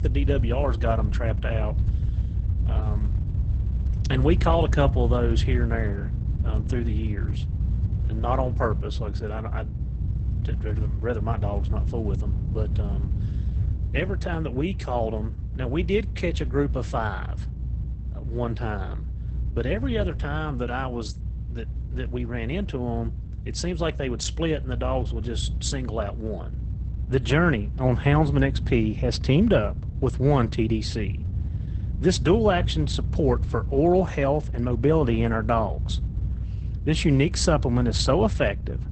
the DWRs has got them trapped out. Um, and we called a couple of those here and there um, through the years and not on purpose. Like I said, I, I'd rather, my dog's not full with them, but um, every time that we called them now, we did catch a group of five at one time. But every other time that I was that, that we ran into them, it seems like they would split and the dogs would just single out one. The journey on Houndsman XP has teamed up with one TDC. This dual action support for oral health and mobility in our dogs. This unique supplement is so effective